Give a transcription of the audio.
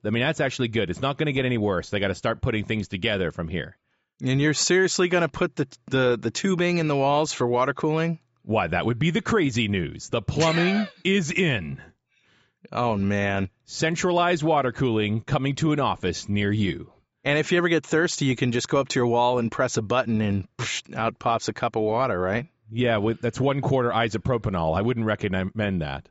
I mean, that's actually good. It's not going to get any worse. They got to start putting things together from here. And you're seriously going to put the, the, the tubing in the walls for water cooling? Why, that would be the crazy news. The plumbing is in. Oh, man. Centralized water cooling coming to an office near you. And if you ever get thirsty, you can just go up to your wall and press a button and psh, out pops a cup of water, right? Yeah, with, that's one quarter isopropanol. I wouldn't recommend that.